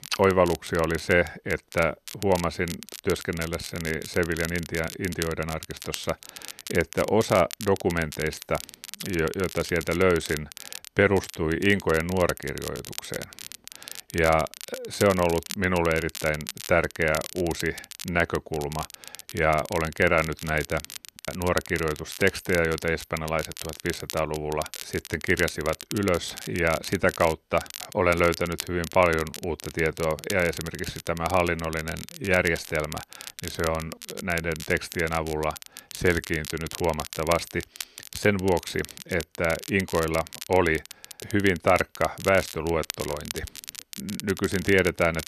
oivalluksia oli se, että huomasin työskennellessäni Sevillan Intioiden arkistossa, että osa dokumenteista, joita sieltä löysin, perustui Inkojen nuorakirjoitukseen. Ja se on ollut minulle erittäin tärkeä uusi näkökulma. Ja olen kerännyt näitä nuorakirjoitustekstejä, joita espanjalaiset 1500-luvulla sitten kirjasivat ylös. Ja sitä kautta olen löytänyt hyvin paljon uutta tietoa. Ja esimerkiksi tämä hallinnollinen järjestelmä, niin se on näiden tekstien avulla selkiintynyt huomattavasti. Sen vuoksi, että Inkoilla oli hyvin tarkka väestöluettolointi nykyisin tiedetään,